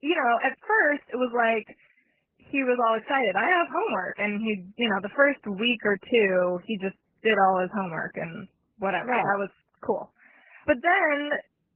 you know, at first it was like, he was all excited. I have homework. And he, you know, the first week or two, he just did all his homework and whatever. Right. That was cool. But then,